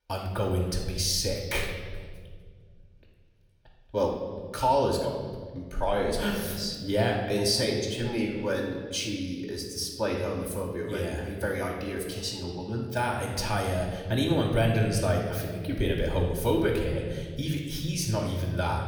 I'm going to be sick. Well, Carla's got... And prior's on this, yeah. In Satan's Chimney, when she has displayed homophobia, with yeah. the very idea of kissing a woman—that entire—and even when Brendan's like, "I feel like you're being a bit homophobic here," even he's not even that.